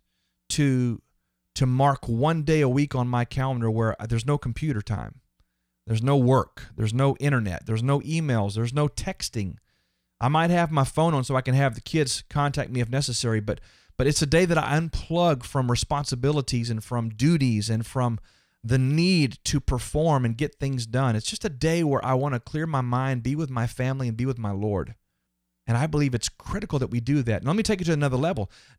to to mark one day a week on my calendar where there's no computer time there's no work. There's no internet. There's no emails. There's no texting. I might have my phone on so I can have the kids contact me if necessary, but but it's a day that I unplug from responsibilities and from duties and from the need to perform and get things done. It's just a day where I want to clear my mind, be with my family, and be with my Lord. And I believe it's critical that we do that. And let me take it to another level.